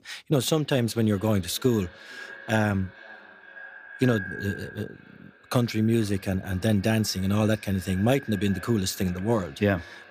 you know, sometimes when you're going to school, um, you know, country music and, and then dancing and all that kind of thing mightn't have been the coolest thing in the world.